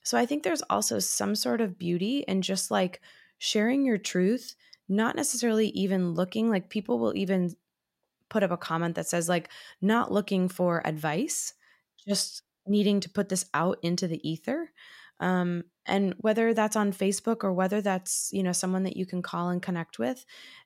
so i think there's also some sort of beauty in just like sharing your truth not necessarily even looking like people will even put up a comment that says like not looking for advice just needing to put this out into the ether um, and whether that's on facebook or whether that's you know someone that you can call and connect with